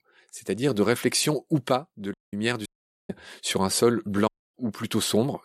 c'est-à-dire de réflexion ou pas de lumière du sur un sol blanc ou plutôt sombre.